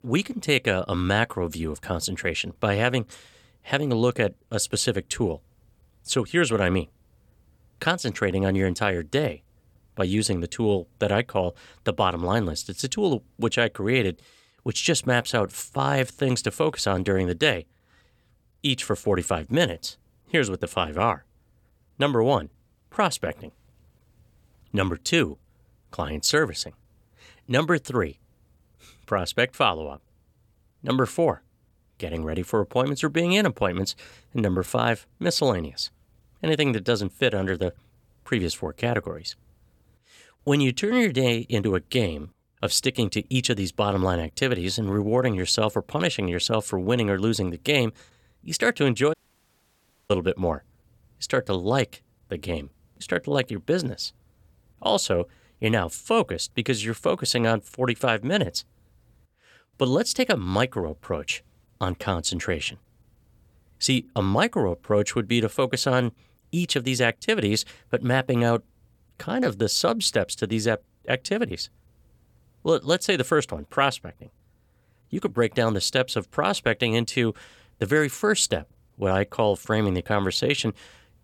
we can take a, a macro view of concentration by having, having a look at a specific tool. So here's what I mean. Concentrating on your entire day by using the tool that I call the bottom line list. It's a tool which I created, which just maps out five things to focus on during the day, each for 45 minutes. Here's what the five are number one, prospecting. Number two, client servicing. Number three, prospect follow up. Number four, Getting ready for appointments or being in appointments. And number five, miscellaneous. Anything that doesn't fit under the previous four categories. When you turn your day into a game of sticking to each of these bottom line activities and rewarding yourself or punishing yourself for winning or losing the game, you start to enjoy little bit more. You start to like the game. You start to like your business. Also, you're now focused because you're focusing on 45 minutes. But let's take a micro approach on concentration see a micro approach would be to focus on each of these activities but mapping out kind of the sub-steps to these ap- activities well let's say the first one prospecting you could break down the steps of prospecting into the very first step what i call framing the conversation